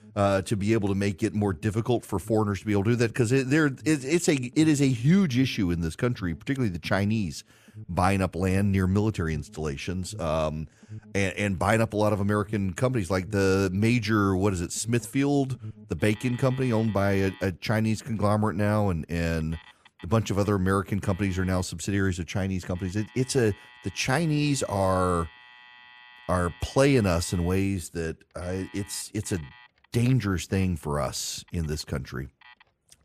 Uh, to be able to make it more difficult for foreigners to be able to do that, because it, it it's a it is a huge issue in this country, particularly the Chinese buying up land near military installations um, and, and buying up a lot of American companies, like the major what is it Smithfield, the bacon company owned by a, a Chinese conglomerate now, and, and a bunch of other American companies are now subsidiaries of Chinese companies. It, it's a the Chinese are are playing us in ways that uh, it's it's a. Dangerous thing for us in this country.